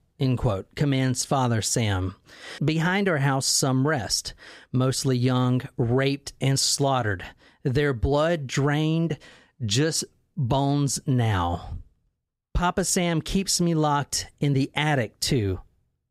end quote, commands Father Sam. Behind our house, some rest, mostly young, raped and slaughtered. Their blood drained, just bones now. Papa Sam keeps me locked in the attic, too.